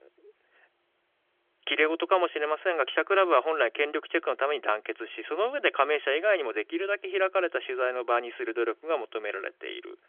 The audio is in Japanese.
。切れ事かもしれませんが記者クラブは本来権力チェックのために団結しその上で加盟者以外にもできるだけ開かれた取材の場にする努力が求められている